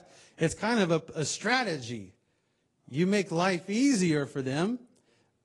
it's kind of a, a strategy. You make life easier for them,